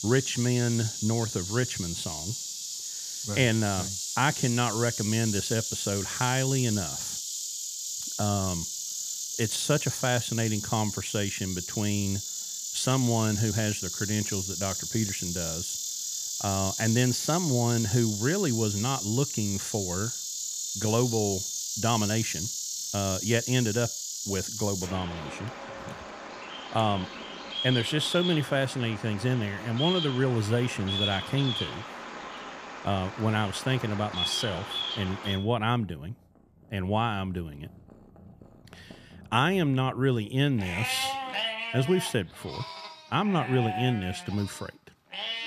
Rich Men North of Richmond song. Right. And uh, right. I cannot recommend this episode highly enough. Um, it's such a fascinating conversation between. Someone who has the credentials that Dr. Peterson does, uh, and then someone who really was not looking for global domination, uh, yet ended up with global domination. Um, and there's just so many fascinating things in there. And one of the realizations that I came to uh, when I was thinking about myself and, and what I'm doing and why I'm doing it, I am not really in this. As we've said before, I'm not really in this to move freight.